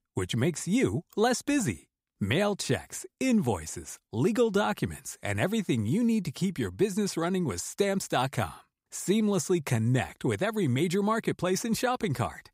which makes you less busy. Mail checks, invoices, legal documents, and everything you need to keep your business running with Stamps.com seamlessly connect with every major marketplace and shopping cart.